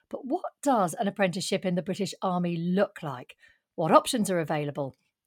But what does an apprenticeship in the British Army look like? What options are available